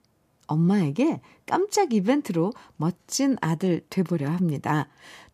엄마에게 깜짝 이벤트로 멋진 아들 돼보려 합니다.